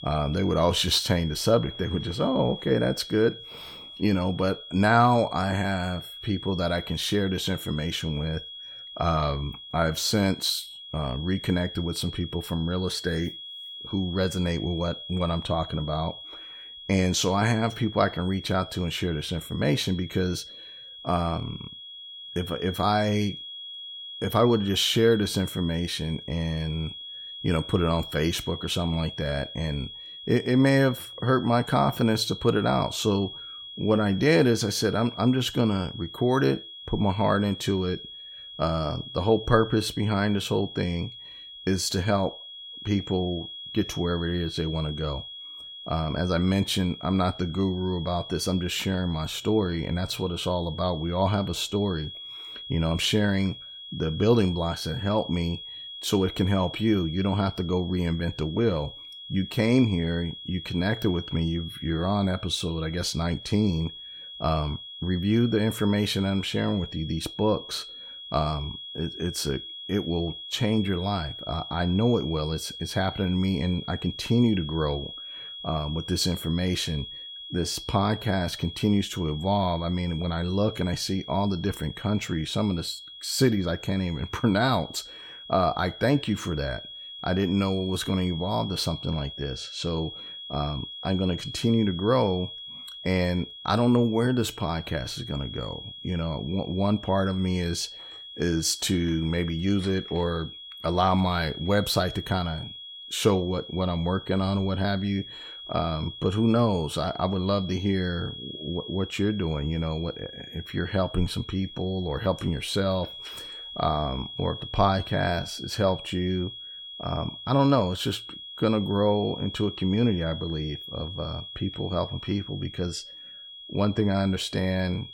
uh, they would always just change the subject they would just oh okay that's good you know but now i have people that i can share this information with um i've since uh reconnected with some people from real estate who resonate with what what i'm talking about and so i have people i can reach out to and share this information because um if if i if i would just share this information and you know put it on facebook or something like that and it it may have hurt my confidence to put it out so what I did is I said I'm I'm just gonna record it, put my heart into it. Uh, the whole purpose behind this whole thing is to help people get to wherever it is they want to go. Um, as I mentioned, I'm not the guru about this. I'm just sharing my story, and that's what it's all about. We all have a story, you know. I'm sharing the building blocks that help me, so it can help you. You don't have to go reinvent the wheel. You came here, you connected with me, you've, you're on episode, I guess, 19. Um, Review the information I'm sharing with you, these books. Um, it, it's a it will change your life. Uh, I know it will. It's, it's happening to me and I continue to grow uh, with this information. This podcast continues to evolve. I mean, when I look and I see all the different countries, some of the cities I can't even pronounce, uh, I thank you for that. I didn't know what was going to evolve to something like this. So um, I'm going to continue to grow. And I don't know where this podcast is going to go. You know, one part of me is is to maybe use it or allow my website to kind of show what, what I'm working on or what have you. Um, but who knows? I, I would love to hear what, what you're doing. You know, what if you're helping some people or helping yourself um, or if the podcast has helped you. Um, i don't know it's just gonna grow into a community i believe of uh, people helping people because one thing i understand